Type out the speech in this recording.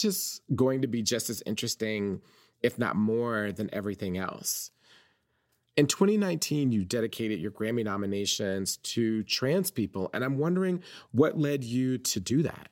going to be just as interesting if not more than everything else in 2019 you dedicated your grammy nominations to trans people and i'm wondering what led you to do that